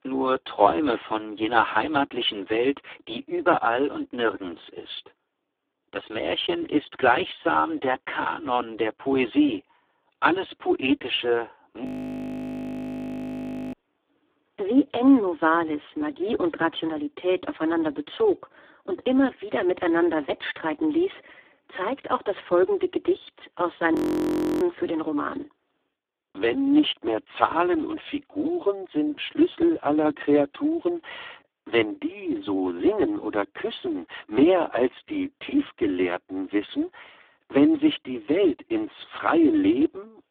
nur Träume von jener heimatlichen Welt, die überall und nirgends ist. Das Märchen ist gleichsam der Kanon der Poesie. Alles Poetische muss Wie eng Novalis Magie und Rationalität aufeinander bezog und immer wieder miteinander wettstreiten ließ, zeigt auch das folgende Gedicht aus seinen Entwürfen für den Roman. Wenn nicht mehr Zahlen und Figuren sind Schlüssel aller Kreaturen, Wenn die so singen oder küssen Mehr als die Tiefgelehrten wissen, Wenn sich die Welt ins freie Leben